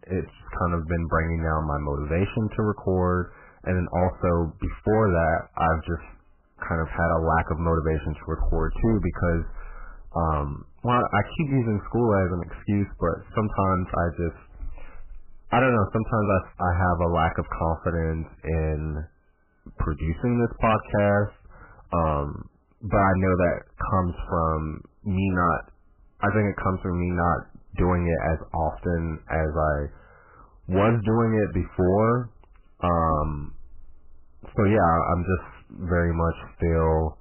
it's just kind of been bringing down my motivation to record. And then also before that, I've just kind of had a lack of motivation to record too, because, um, well, I keep using school as an excuse but sometimes I just I don't know sometimes I, f- I have a lack of confidence in producing this podcast um but I know that comes from me not I think it comes from me not doing it as often as I was doing it before um so yeah I'm just very much still